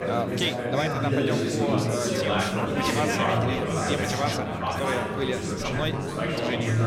А, окей, давай тогда пойдем по а, тем... Мотивациям и демотивациям, которые были со мной на протяжении